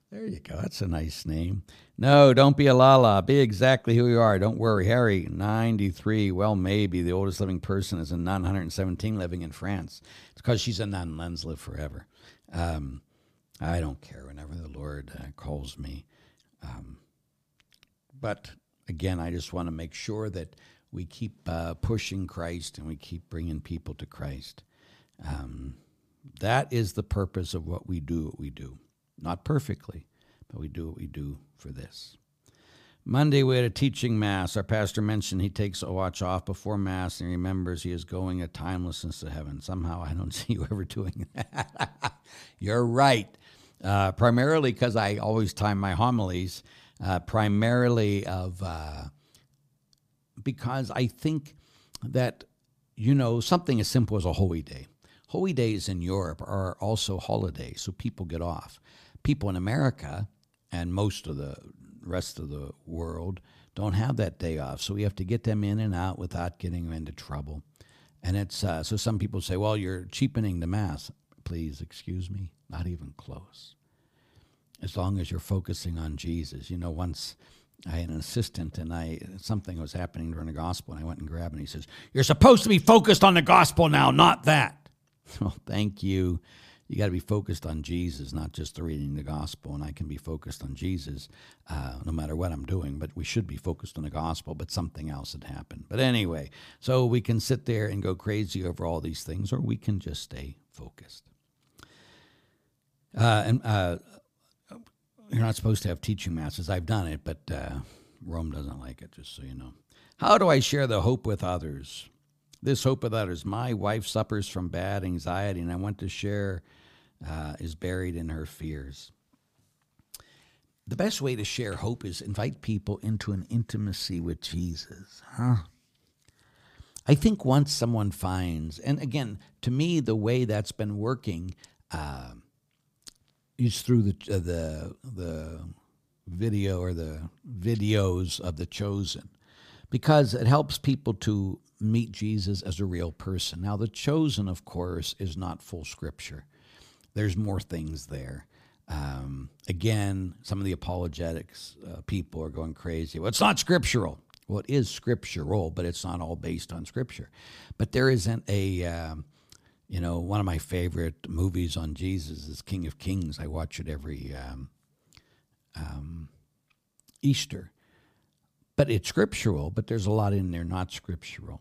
There you go. That's a nice name. No, don't be a Lala. Be exactly who you are. Don't worry. Harry, 93. Well, maybe the oldest living person is a 917 living in France. It's because she's a nun. Lens live forever. Um, I don't care whenever the Lord uh, calls me. Um, but again, I just want to make sure that we keep uh, pushing Christ and we keep bringing people to Christ. Um, that is the purpose of what we do, what we do. Not perfectly, but we do what we do for this. Monday we had a teaching mass. Our pastor mentioned he takes a watch off before mass and remembers he is going a timelessness to heaven. Somehow I don't see you ever doing that. You're right, uh, primarily because I always time my homilies uh, primarily of uh, because I think that you know something as simple as a holy day. Holy days in Europe are also holidays, so people get off. People in America and most of the rest of the world don't have that day off, so we have to get them in and out without getting them into trouble. And it's uh, so. Some people say, "Well, you're cheapening the mass." Please excuse me. Not even close. As long as you're focusing on Jesus, you know. Once I had an assistant, and I something was happening during the gospel, and I went and grabbed him. He says, "You're supposed to be focused on the gospel now, not that." Well, thank you you got to be focused on jesus not just the reading the gospel and i can be focused on jesus uh, no matter what i'm doing but we should be focused on the gospel but something else had happened but anyway so we can sit there and go crazy over all these things or we can just stay focused uh, and uh, you're not supposed to have teaching masses i've done it but uh, rome doesn't like it just so you know. how do i share the hope with others this hope of that is my wife suffers from bad anxiety and i want to share uh, is buried in her fears the best way to share hope is invite people into an intimacy with jesus huh? i think once someone finds and again to me the way that's been working uh, is through the, uh, the, the video or the videos of the chosen because it helps people to meet Jesus as a real person. Now, The Chosen, of course, is not full scripture. There's more things there. Um, again, some of the apologetics uh, people are going crazy. Well, it's not scriptural. Well, it is scriptural, but it's not all based on scripture. But there isn't a, uh, you know, one of my favorite movies on Jesus is King of Kings. I watch it every um, um, Easter. But it's scriptural, but there's a lot in there, not scriptural.